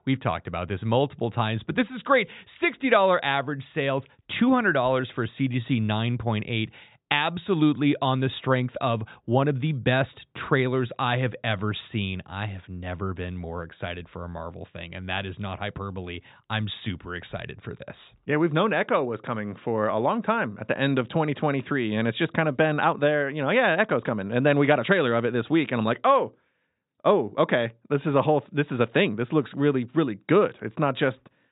We've talked about this multiple times, but this is great $60 average sales, $200 for a CDC 9.8 absolutely on the strength of one of the best trailers i have ever seen i have never been more excited for a marvel thing and that is not hyperbole i'm super excited for this yeah we've known echo was coming for a long time at the end of 2023 and it's just kind of been out there you know yeah echo's coming and then we got a trailer of it this week and i'm like oh oh okay this is a whole this is a thing this looks really really good it's not just